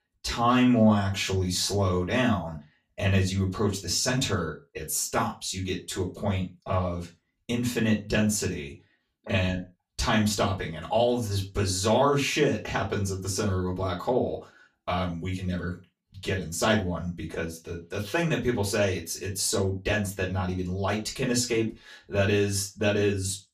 time will actually slow down. And as you approach the center, it stops. You get to a point. Of infinite density and time stopping, and all this bizarre shit happens at the center of a black hole. Um, we can never get inside one because the the thing that people say it's it's so dense that not even light can escape. that is that is